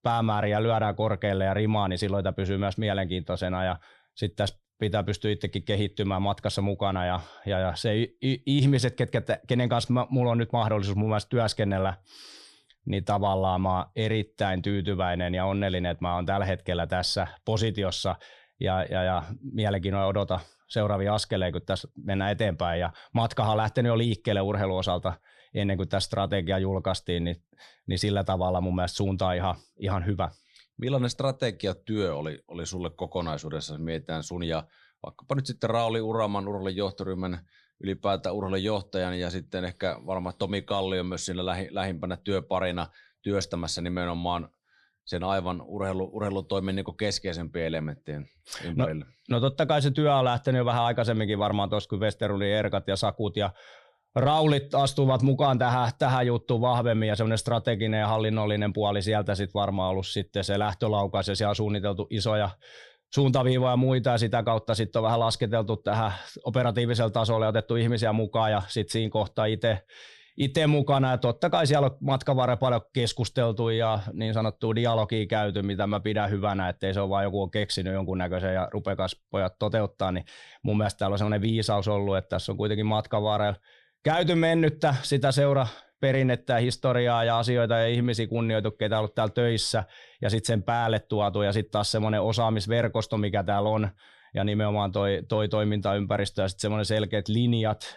päämääriä lyödään korkealle ja rimaa niin silloin tämä pysyy myös mielenkiintoisena ja sitten tässä pitää pystyä itsekin kehittymään matkassa mukana ja, ja, ja se ihmiset, ketkä, kenen kanssa mulla on nyt mahdollisuus mun mielestä työskennellä, niin tavallaan mä olen erittäin tyytyväinen ja onnellinen, että mä oon tällä hetkellä tässä positiossa ja, ja, ja odota seuraavia askeleita, kun tässä mennään eteenpäin ja matkahan on lähtenyt jo liikkeelle urheiluosalta ennen kuin tämä strategia julkaistiin, niin, niin sillä tavalla mun mielestä suunta on ihan, ihan hyvä. Millainen strategiatyö oli, oli sulle kokonaisuudessa, mietään mietitään sun ja vaikkapa nyt sitten Rauli Uraman, Urhollin ylipäätään Urhollin johtajan ja sitten ehkä varmaan Tomi Kalli on myös siinä lähimpänä työparina työstämässä nimenomaan sen aivan urheilu, urheilutoimen niin keskeisempiä no, no, totta kai se työ on lähtenyt jo vähän aikaisemminkin varmaan tuossa, kun Vesteruli, erkat ja sakut ja Raulit astuvat mukaan tähän, tähän juttuun vahvemmin ja semmoinen strateginen ja hallinnollinen puoli sieltä sitten varmaan ollut sitten se lähtölaukaisu ja siellä on suunniteltu isoja suuntaviivoja ja muita ja sitä kautta sitten on vähän lasketeltu tähän operatiiviselle tasolle ja otettu ihmisiä mukaan ja sitten siinä kohtaa itse itse mukana ja totta kai siellä on matkan paljon keskusteltu ja niin sanottu dialogi käyty, mitä mä pidän hyvänä, ettei se ole vain joku on keksinyt jonkun ja rupeakas pojat toteuttaa, niin mun mielestä täällä on sellainen viisaus ollut, että tässä on kuitenkin matkan Käyty mennyttä sitä seuraperinnettä perinnettä historiaa ja asioita ja ihmisiä kunnioitukkeita ollut täällä töissä ja sitten sen päälle tuotu ja sitten taas semmoinen osaamisverkosto, mikä täällä on ja nimenomaan toi, toi toimintaympäristö ja sitten semmoinen selkeät linjat,